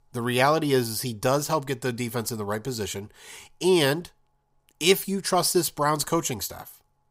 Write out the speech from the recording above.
the reality is, is he does help get the defense in the right position. And if you trust this Brown's coaching staff,